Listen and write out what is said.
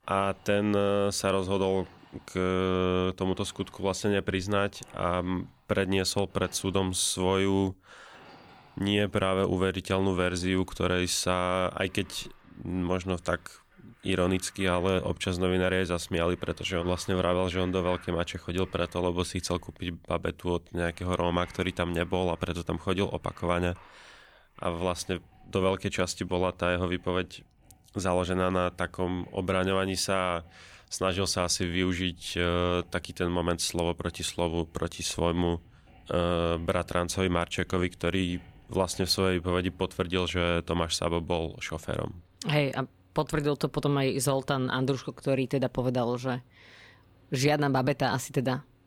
a ten sa rozhodol k tomuto skutku vlastne nepriznať a predniesol pred súdom svoju nie práve uveriteľnú verziu, ktorej sa, aj keď možno tak ironicky, ale občas novinári aj zasmiali, pretože on vlastne vrával, že on do Veľké mače chodil preto, lebo si chcel kúpiť babetu od nejakého Róma, ktorý tam nebol a preto tam chodil opakovane. A vlastne do veľkej časti bola tá jeho výpoveď založená na takom obraňovaní sa a snažil sa asi využiť uh, taký ten moment slovo proti slovu, proti svojmu uh, bratrancovi Marčekovi, ktorý vlastne v svojej výpovedi potvrdil, že Tomáš sabo bol šoferom. Hey, a Potvrdil to potom aj Zoltán Andruško, ktorý teda povedal, že žiadna babeta asi teda